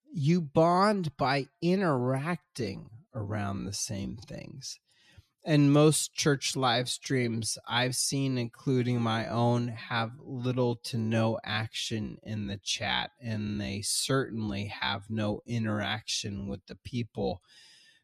You bond by interacting around the same things. And most church live streams I've seen, including my own, have little to no action in the chat, and they certainly have no interaction with the people